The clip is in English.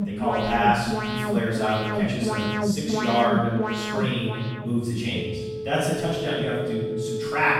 They call a pass. He flares out, catches a six yard screen, moves the chains. That's a touchdown you have to